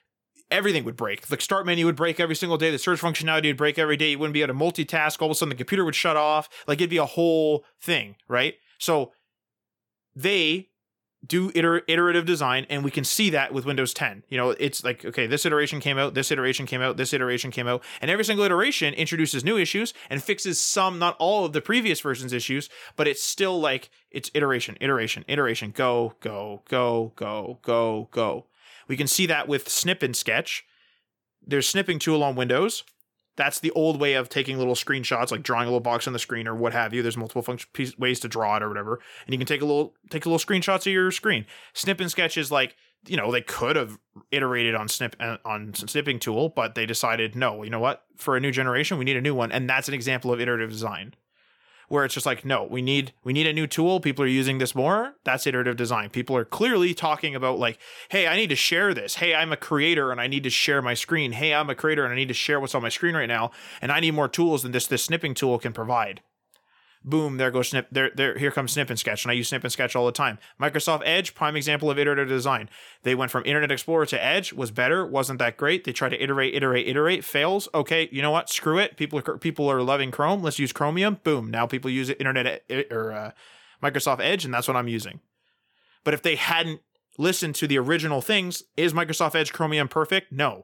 everything would break. The Start menu would break every single day. The search functionality would break every day. You wouldn't be able to multitask. All of a sudden, the computer would shut off. Like it'd be a whole thing, right? So they do iter- iterative design and we can see that with windows 10 you know it's like okay this iteration came out this iteration came out this iteration came out and every single iteration introduces new issues and fixes some not all of the previous version's issues but it's still like it's iteration iteration iteration go go go go go go we can see that with snip and sketch there's snipping tool on windows that's the old way of taking little screenshots, like drawing a little box on the screen or what have you. There's multiple function, piece, ways to draw it or whatever, and you can take a little take a little screenshots of your screen. Snip and Sketch is like, you know, they could have iterated on snip on some snipping tool, but they decided, no, you know what? For a new generation, we need a new one, and that's an example of iterative design where it's just like no we need we need a new tool people are using this more that's iterative design people are clearly talking about like hey i need to share this hey i'm a creator and i need to share my screen hey i'm a creator and i need to share what's on my screen right now and i need more tools than this this snipping tool can provide Boom, there goes Snip. There, there, here comes Snip and Sketch. And I use Snip and Sketch all the time. Microsoft Edge, prime example of iterative design. They went from Internet Explorer to Edge, was better, wasn't that great. They tried to iterate, iterate, iterate, fails. Okay, you know what? Screw it. People, people are loving Chrome. Let's use Chromium. Boom. Now people use Internet or uh, Microsoft Edge, and that's what I'm using. But if they hadn't. Listen to the original things, is Microsoft Edge Chromium perfect? No.